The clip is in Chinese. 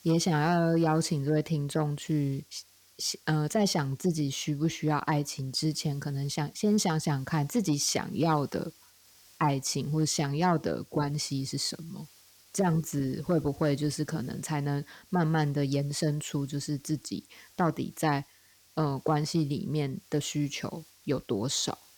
也想要邀请这位听众去，呃，在想自己需不需要爱情之前，可能想先想想看自己想要的爱情或者想要的关系是什么。这样子会不会就是可能才能慢慢的延伸出，就是自己到底在呃关系里面的需求有多少